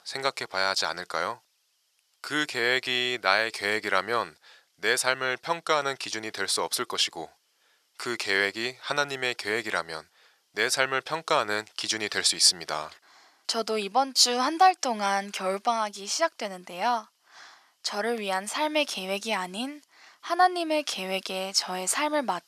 생각해봐야 하지 않을까요? 그 계획이 나의 계획이라면 내 삶을 평가하는 기준이 될수 없을 것이고, 그 계획이 하나님의 계획이라면 내 삶을 평가하는 기준이 될수 있습니다. 저도 이번 주한달 동안 결방하기 시작되는데요. 저를 위한 삶의 계획이 아닌 하나님의 계획에 저의 삶을